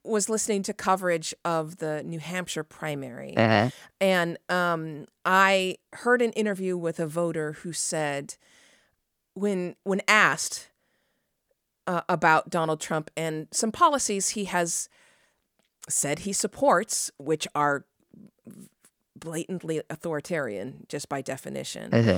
was listening to coverage of the New Hampshire primary, uh-huh. and um, I heard an interview with a voter who said, when when asked uh, about Donald Trump and some policies he has said he supports which are blatantly authoritarian just by definition